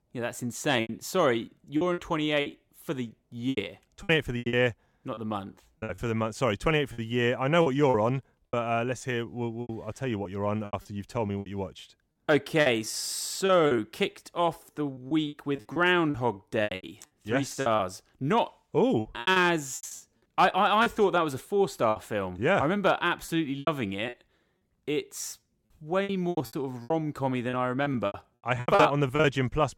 yeah that's insane sorry you're on 28 for the year 28 for the year not the month no for the month sorry 28 for the year i know what you're on but uh, let's hear we'll, we'll, i'll tell you what you're on after you've told me what you watched okay so kicked off the week with groundhog day three yes. stars not oh as I, I, I thought that was a four star film. Yeah, I remember absolutely loving it. It's way more sort of rom commy than I remember. I have but that on the Virgin Plus